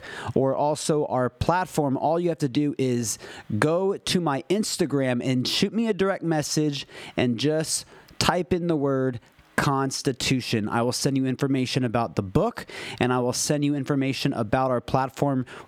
or also our platform, all you have to do is go to my Instagram and shoot me a direct message and just type in the word Constitution. I will send you information about the book, and I will send you information about our platform